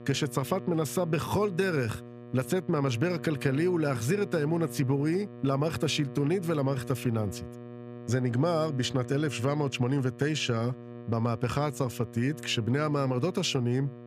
כשצרפת מנסה בכל דרך לצאת מהמשבר הכלכלי ולהחזיר את האמון הציבורי למערכת השלטונית ולמערכת הפיננסית. זה נגמר בשנת 1789 במהפכה הצרפתית, כשבני המעמדות השונים